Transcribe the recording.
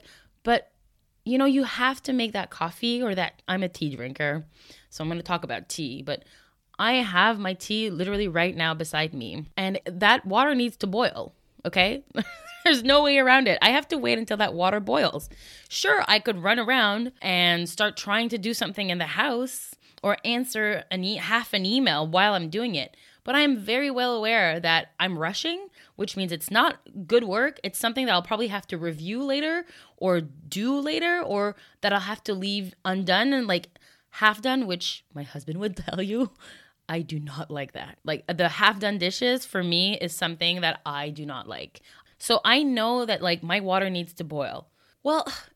but you know, you have to make that coffee or that. I'm a tea drinker, so I'm gonna talk about tea, but I have my tea literally right now beside me, and that water needs to boil, okay? There's no way around it. I have to wait until that water boils. Sure, I could run around and start trying to do something in the house or answer a an e- half an email while I'm doing it, but I am very well aware that I'm rushing, which means it's not good work. It's something that I'll probably have to review later or do later or that I'll have to leave undone and like half done, which my husband would tell you I do not like that. Like the half done dishes for me is something that I do not like. So I know that like my water needs to boil. Well,